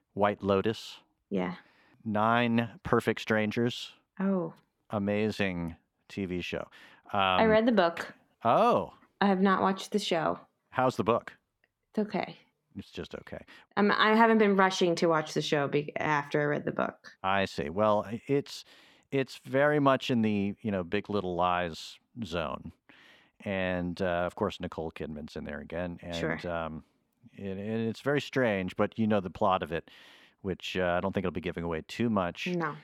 White Lotus, yeah, Nine Perfect Strangers, oh, amazing TV show. Um, I read the book. Oh, I have not watched the show how's the book it's okay it's just okay um, I haven't been rushing to watch the show be- after I read the book I see well it's it's very much in the you know big little lies zone and uh, of course Nicole Kidman's in there again and and sure. um, it, it's very strange but you know the plot of it which uh, I don't think i will be giving away too much no